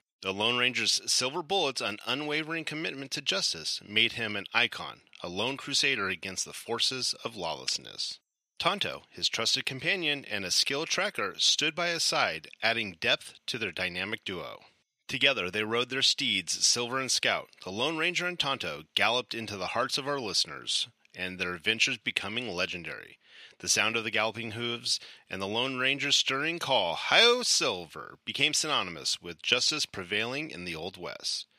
The Lone Ranger's silver bullets and unwavering commitment to justice made him an icon, a lone crusader against the forces of lawlessness. Tonto, his trusted companion and a skilled tracker, stood by his side, adding depth to their dynamic duo. Together, they rode their steeds, Silver and Scout. The Lone Ranger and Tonto galloped into the hearts of our listeners, and their adventures becoming legendary. The sound of the galloping hooves and the Lone Ranger's stirring call, "Hi Silver!", became synonymous with justice prevailing in the Old West.